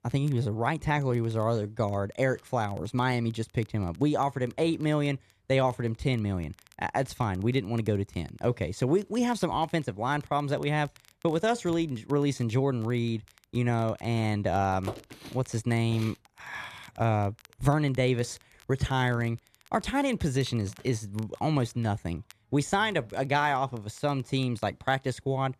I think he was a right tackler. He was our other guard, Eric Flowers. Miami just picked him up. We offered him eight million. They offered him ten million. That's fine. We didn't want to go to ten. Okay, so we we have some offensive line problems that we have, but with us releasing Jordan Reed, you know, and um what's his name? Uh Vernon Davis retiring. Our tight end position is is almost nothing. We signed a, a guy off of a, some teams like practice squad